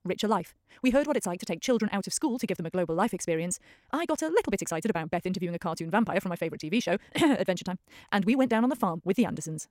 richer life We heard what it's like to take children out of school to give them a global life experience I got a little bit excited about Beth interviewing a cartoon vampire from my favorite TV show Adventure Time and we went down on the farm with the Andersons